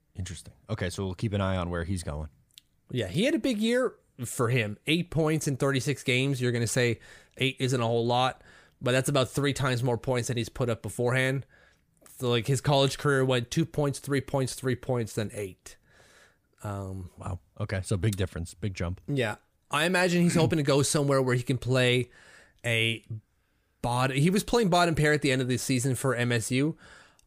Interesting. Okay, so we'll keep an eye on where he's going. Yeah, he had a big year. For him, eight points in 36 games, you're going to say eight isn't a whole lot, but that's about three times more points than he's put up beforehand. So like, his college career went two points, three points, three points, then eight. Um, wow, okay, so big difference, big jump. Yeah, I imagine he's hoping to go somewhere where he can play a body. He was playing bottom pair at the end of the season for MSU.